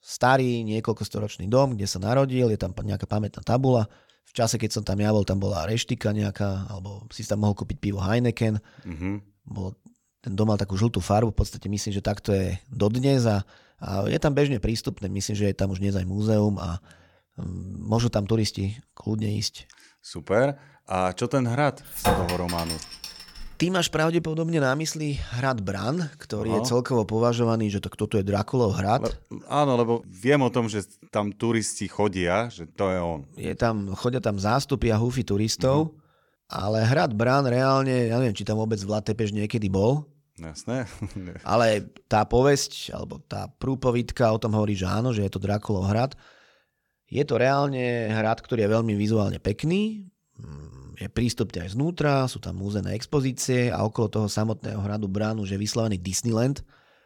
starý niekoľkostoročný dom, kde sa narodil, je tam nejaká pamätná tabula. V čase, keď som tam ja bol, tam bola reštika nejaká, alebo si tam mohol kúpiť pivo Heineken. Mm-hmm. Bol, ten dom mal takú žltú farbu, v podstate myslím, že takto je dodnes. A, a je tam bežne prístupné, myslím, že je tam už nie múzeum a môžu tam turisti kľudne ísť. Super. A čo ten hrad z toho románu? Ty máš pravdepodobne na mysli hrad Bran, ktorý Aha. je celkovo považovaný, že to, toto je Drakulov hrad. Le, áno, lebo viem o tom, že tam turisti chodia, že to je on. Je tam, chodia tam zástupy a húfy turistov, mm-hmm. ale hrad Bran reálne, ja neviem, či tam vôbec v pež niekedy bol. Jasné. ale tá povesť, alebo tá prúpovitka o tom hovorí, že áno, že je to Drakulov hrad. Je to reálne hrad, ktorý je veľmi vizuálne pekný je prístup tiež znútra, sú tam múzené expozície a okolo toho samotného hradu bránu že je vyslovený Disneyland.